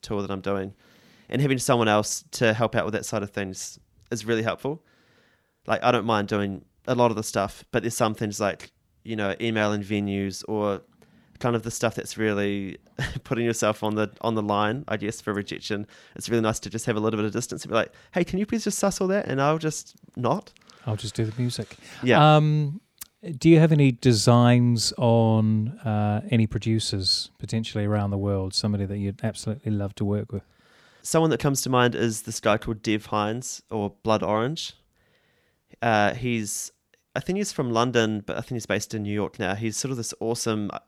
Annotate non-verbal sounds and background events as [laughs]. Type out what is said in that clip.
tour that i'm doing and having someone else to help out with that side of things is really helpful like i don't mind doing a lot of the stuff but there's some things like you know emailing venues or kind of the stuff that's really [laughs] putting yourself on the on the line i guess for rejection it's really nice to just have a little bit of distance and be like hey can you please just suss all that and i'll just not i'll just do the music yeah um do you have any designs on uh, any producers potentially around the world, somebody that you'd absolutely love to work with? Someone that comes to mind is this guy called Dev Hines, or Blood Orange. Uh, he's, I think he's from London, but I think he's based in New York now. He's sort of this awesome,